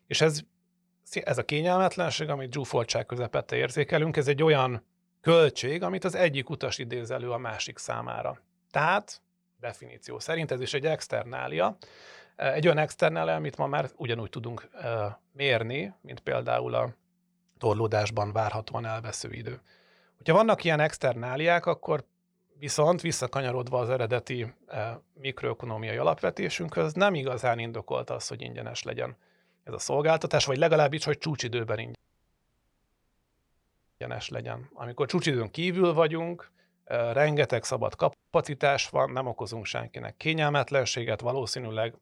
és ez, ez a kényelmetlenség, amit zsúfoltság közepette érzékelünk, ez egy olyan költség, amit az egyik utas idéz elő a másik számára. Tehát definíció szerint ez is egy externália, egy olyan externália, amit ma már ugyanúgy tudunk mérni, mint például a torlódásban várhatóan elvesző idő. Hogyha vannak ilyen externáliák, akkor viszont visszakanyarodva az eredeti mikroökonomiai alapvetésünkhöz nem igazán indokolt az, hogy ingyenes legyen ez a szolgáltatás, vagy legalábbis, hogy csúcsidőben ingyenes legyen. Amikor csúcsidőn kívül vagyunk, rengeteg szabad kapacitás van, nem okozunk senkinek kényelmetlenséget, valószínűleg